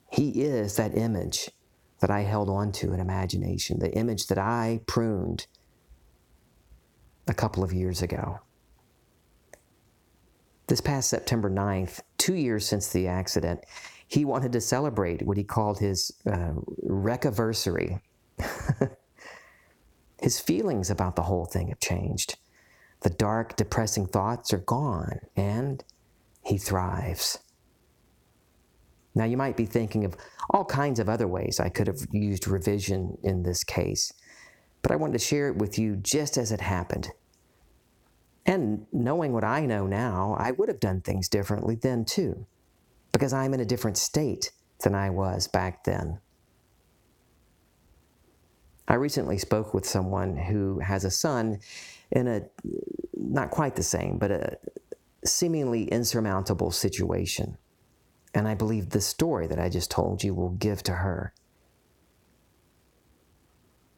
he is that image that i held on to in imagination, the image that i pruned. A couple of years ago. This past September 9th, two years since the accident, he wanted to celebrate what he called his uh, wreck anniversary. his feelings about the whole thing have changed. The dark, depressing thoughts are gone, and he thrives. Now, you might be thinking of all kinds of other ways I could have used revision in this case but i wanted to share it with you just as it happened and knowing what i know now i would have done things differently then too because i'm in a different state than i was back then i recently spoke with someone who has a son in a not quite the same but a seemingly insurmountable situation and i believe the story that i just told you will give to her